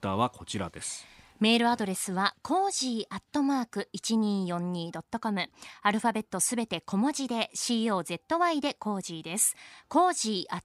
ターはこちらですメールアドレスはコージーアットマーク一二四二ドットコム。アルファベットすべて小文字で COzy でコージーですコージーア